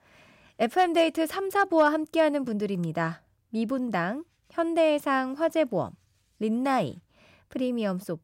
FM 데이트 34부와 함께하는 분들입니다. 미분당, 현대해상 화재보험, 린나이, 프리미엄